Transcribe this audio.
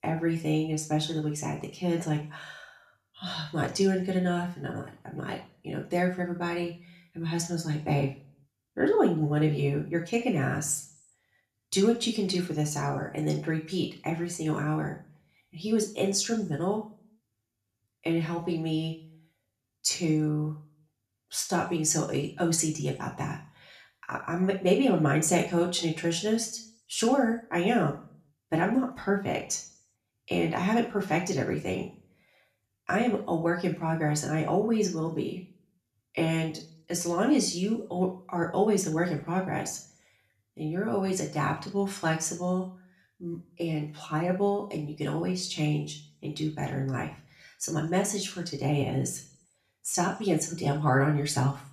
everything, especially the weeks I had the kids. Like oh, I'm not doing good enough, and I'm not I'm not you know there for everybody. And my husband was like, babe. There's only one of you. You're kicking ass. Do what you can do for this hour and then repeat every single hour. And he was instrumental in helping me to stop being so OCD about that. I'm maybe I'm a mindset coach, nutritionist. Sure, I am. But I'm not perfect. And I haven't perfected everything. I am a work in progress, and I always will be. And as long as you are always a work in progress and you're always adaptable, flexible, and pliable, and you can always change and do better in life. So, my message for today is stop being so damn hard on yourself,